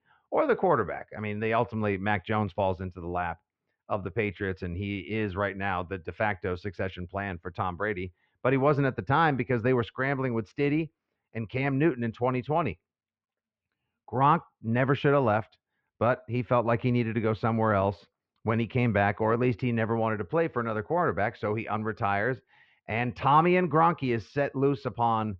or the quarterback. I mean, they ultimately, Mac Jones falls into the lap of the Patriots, and he is right now the de facto succession plan for Tom Brady, but he wasn't at the time because they were scrambling with Stiddy and Cam Newton in 2020. Gronk never should have left, but he felt like he needed to go somewhere else when he came back, or at least he never wanted to play for another quarterback, so he unretires. And Tommy and Gronky is set loose upon